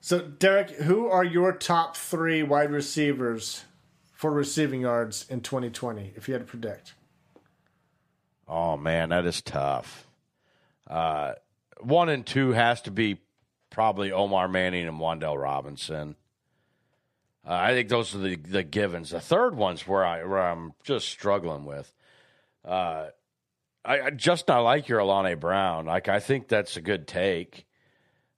So, Derek, who are your top three wide receivers for receiving yards in 2020? If you had to predict. Oh man, that is tough. Uh, one and two has to be probably Omar Manning and wendell Robinson. Uh, I think those are the, the givens. The third ones where I where I'm just struggling with. Uh, I, I just not like your Alane Brown. Like I think that's a good take.